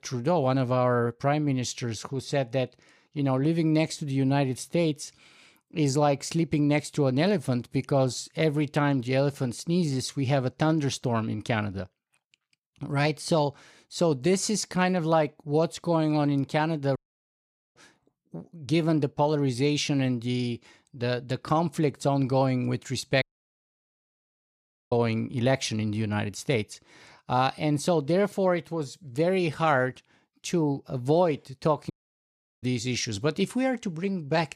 Trudeau, one of our prime ministers, who said that you know, living next to the United States is like sleeping next to an elephant because every time the elephant sneezes we have a thunderstorm in canada right so so this is kind of like what's going on in canada given the polarization and the the the conflicts ongoing with respect ongoing election in the united states uh, and so therefore it was very hard to avoid talking these issues but if we are to bring back